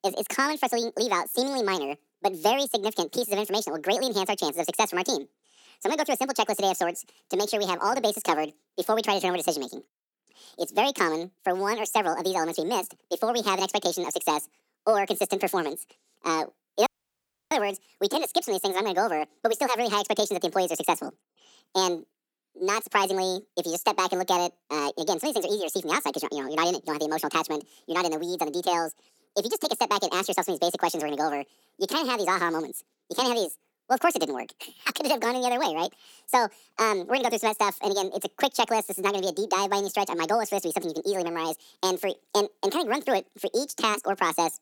is it's common for us to leave, leave out seemingly minor but very significant pieces of information that will greatly enhance our chances of success from our team so, I'm going to go through a simple checklist today of sorts to make sure we have all the bases covered before we try to turn over decision making. It's very common for one or several of these elements to be missed before we have an expectation of success or consistent performance. Uh, in other words, we tend to skip some of these things that I'm going to go over, but we still have really high expectations that the employees are successful. And not surprisingly, if you just step back and look at it, uh, again, some of these things are easier to see from the outside because you're, you know, you're not in it. You don't have the emotional attachment. You're not in the weeds on the details. If you just take a step back and ask yourself some of these basic questions, we're going to go over, you kind of have these aha moments. You kind of have these. Well, of course it didn't work. How could it have gone any other way, right? So. Um, we're going to go through some of that stuff, and again, it's a quick checklist. This is not going to be a deep dive by any stretch. Uh, my goal is for this to be something you can easily memorize, and for and and kind of run through it for each task or process